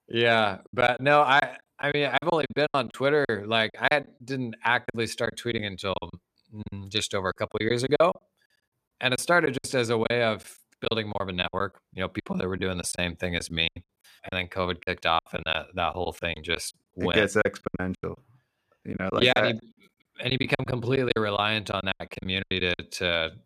Yeah, but no, I—I I mean, I've only been on Twitter like I had, didn't actively start tweeting until mm, just over a couple years ago, and it started just as a way of building more of a network, you know, people that were doing the same thing as me, and then COVID kicked off, and that that whole thing just—it gets exponential, you know, like yeah, that. and you become completely reliant on that community to to